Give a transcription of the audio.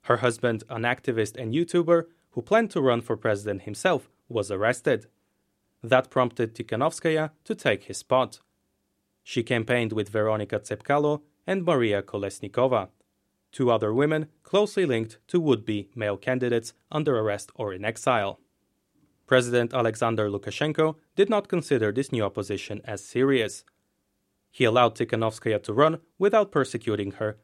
Her husband, an activist and YouTuber who planned to run for president himself, was arrested. That prompted Tikhanovskaya to take his spot. She campaigned with Veronika Tsepkalo and Maria Kolesnikova. Two other women closely linked to would be male candidates under arrest or in exile. President Alexander Lukashenko did not consider this new opposition as serious. He allowed Tikhanovskaya to run without persecuting her